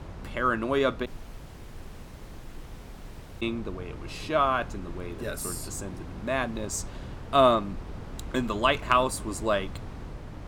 paranoia-based, Shining, the way it was shot and the way that yes. it sort of descends into madness. Um, and The Lighthouse was like